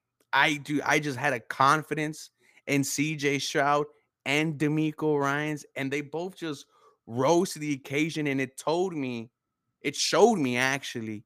I do. I just had a confidence in C.J. Stroud and D'Amico Ryan's, and they both just rose to the occasion. And it told me, it showed me actually